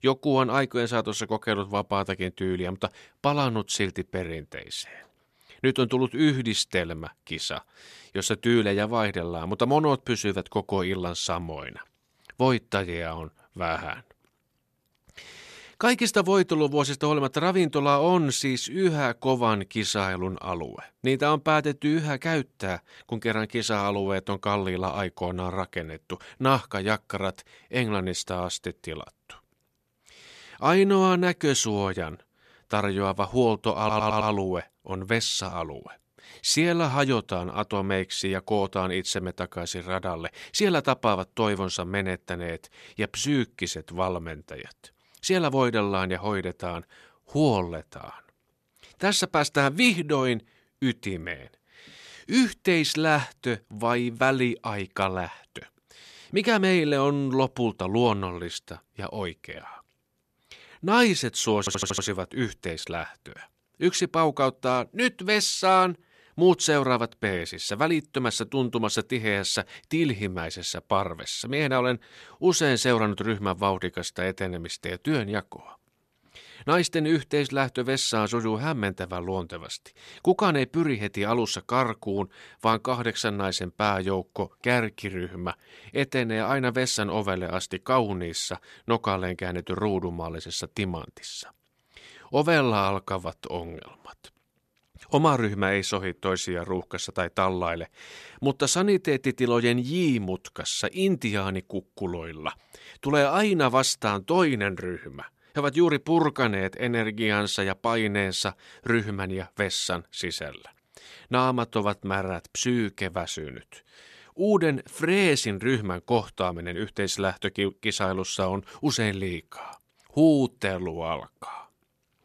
Joku on aikojen saatossa kokeillut vapaatakin tyyliä, mutta palannut silti perinteiseen. Nyt on tullut yhdistelmäkisa, jossa tyylejä vaihdellaan, mutta monot pysyvät koko illan samoina. Voittajia on vähän. Kaikista voiteluvuosista olematta ravintola on siis yhä kovan kisailun alue. Niitä on päätetty yhä käyttää, kun kerran kisa on kalliilla aikoinaan rakennettu. Nahkajakkarat Englannista asti tilattu. Ainoa näkösuojan... Tarjoava huoltoalue on vessa-alue. Siellä hajotaan atomeiksi ja kootaan itsemme takaisin radalle. Siellä tapaavat toivonsa menettäneet ja psyykkiset valmentajat. Siellä voidellaan ja hoidetaan, huolletaan. Tässä päästään vihdoin ytimeen. Yhteislähtö vai väliaikalähtö? Mikä meille on lopulta luonnollista ja oikeaa? Naiset suosivat yhteislähtöä. Yksi paukauttaa, nyt vessaan! Muut seuraavat peesissä, välittömässä tuntumassa, tiheässä, tilhimmäisessä parvessa. Miehenä olen usein seurannut ryhmän vauhdikasta etenemistä ja työnjakoa. Naisten yhteislähtö vessaan sujuu hämmentävän luontevasti. Kukaan ei pyri heti alussa karkuun, vaan kahdeksan naisen pääjoukko, kärkiryhmä, etenee aina vessan ovelle asti kauniissa, nokalleen käännetty ruudumaallisessa timantissa. Ovella alkavat ongelmat. Oma ryhmä ei sohi toisia ruuhkassa tai tallaille, mutta saniteettitilojen jiimutkassa intiaanikukkuloilla tulee aina vastaan toinen ryhmä. He ovat juuri purkaneet energiansa ja paineensa ryhmän ja vessan sisällä. Naamat ovat märät psyykeväsynyt. Uuden freesin ryhmän kohtaaminen yhteislähtökisailussa on usein liikaa. Huutelu alkaa.